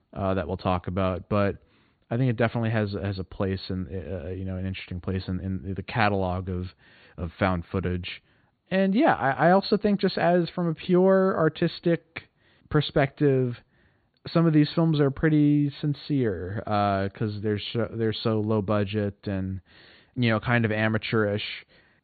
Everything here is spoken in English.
uh, that we will talk about but i think it definitely has, has a place in uh, you know an interesting place in, in the catalog of, of found footage and yeah I, I also think just as from a pure artistic perspective some of these films are pretty sincere because uh, they're sh- they're so low budget and you know kind of amateurish